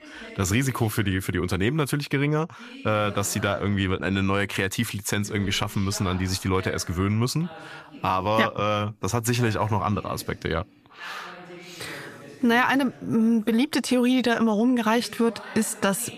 das Risiko für die, für die Unternehmen natürlich geringer, äh, dass sie da irgendwie eine neue Kreativlizenz irgendwie schaffen müssen, an die sich die Leute erst gewöhnen müssen. Aber ja. äh, das hat sicherlich auch noch andere Aspekte, ja. Naja, eine beliebte Theorie, die da immer rumgereicht wird, ist, dass